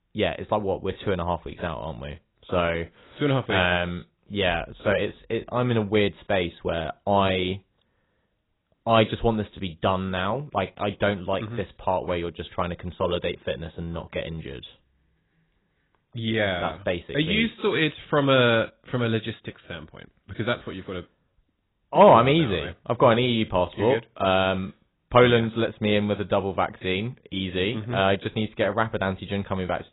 yeah, it's like what we're two and a half weeks out, aren't we? So two and a half weeks. Um, yeah. So it's it. I'm in a weird space where I I just want this to be done now. Like I don't like mm-hmm. this part where you're just trying to consolidate fitness and not get injured. Yeah, that's basically. Are you sorted from a from a logistics standpoint? Because that's what you've got to. Oh, I'm easy. I've got an EU passport. Um, Poland oh, yeah. lets me in with a double vaccine. Easy. Mm-hmm. Uh, I just need to get a rapid antigen coming back